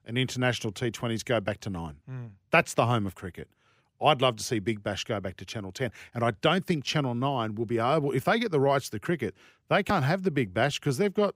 and international T20s go back to nine. Mm. That's the home of cricket. I'd love to see Big Bash go back to Channel 10. And I don't think Channel 9 will be able, if they get the rights to the cricket, they can't have the Big Bash because they've got